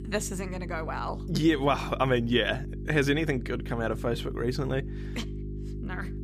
this isn't going to go well. Yeah, well, I mean, yeah. Has anything good come out of Facebook recently? No.